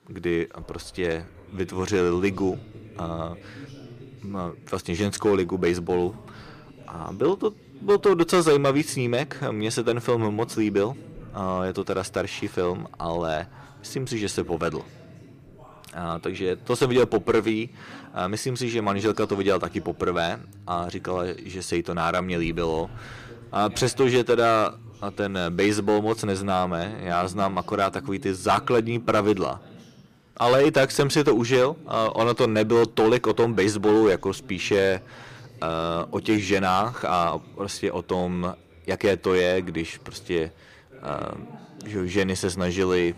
kdy prostě vytvořili ligu. A, Vlastně ženskou ligu baseballu. A byl, to, byl to docela zajímavý snímek, mně se ten film moc líbil. Je to teda starší film, ale myslím si, že se povedl. A takže to jsem viděl poprvé, myslím si, že manželka to viděla taky poprvé a říkala, že se jí to náramně líbilo. Přestože teda ten baseball moc neznáme, já znám akorát takový ty základní pravidla. Ale i tak jsem si to užil ono to nebylo tolik o tom baseballu jako spíše o těch ženách a prostě o tom jaké to je když prostě že ženy se snažily